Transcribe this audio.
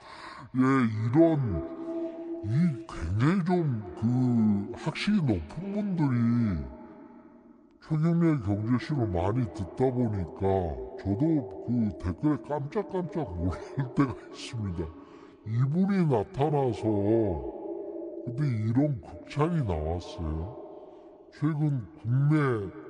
예, 이런 이 굉장히 좀그 학식이 높은 분들이 초경력 경제신을 많이 듣다 보니까 저도 그 댓글에 깜짝깜짝 놀랄 때가 있습니다. 이분이 나타나서 근데 이런 극찬이 나왔어요. 최근 국내